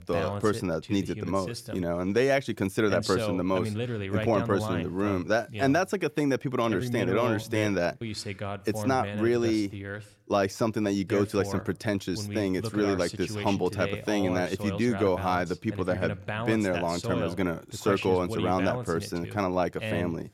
the person that needs it the most, you know? And they actually consider that person the most important person in the room. That, and that's like a thing that people don't understand. They don't understand that it's not really like something that you go to, like some pretentious thing. It's really like this humble type of thing. And that if you do go high, the people that have been there long term is gonna circle and surround that person, kind of like a family.